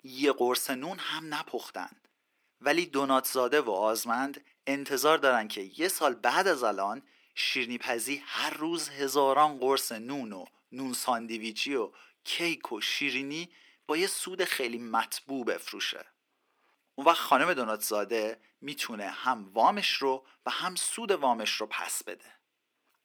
یه قرص نون هم نپختند ولی دوناتزاده و آزمند انتظار دارن که یه سال بعد از الان شیرنیپزی هر روز هزاران قرص نون و نون ساندیویچی و کیک و شیرینی با یه سود خیلی مطبوع بفروشه اون وقت خانم دوناتزاده میتونه هم وامش رو و هم سود وامش رو پس بده